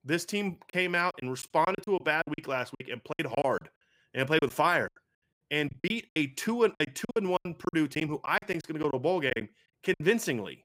This team came out and responded to a bad week last week and played hard and played with fire and beat a two and, a two and one Purdue team who I think is going to go to a bowl game. Convincingly,